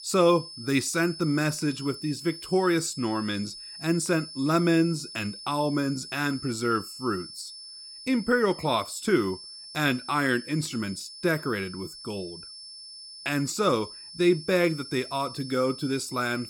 So they sent the message with these victorious Normans and sent lemons and almonds and preserved fruits, imperial cloths too, and iron instruments decorated with gold. And so, they begged that they ought to go to this land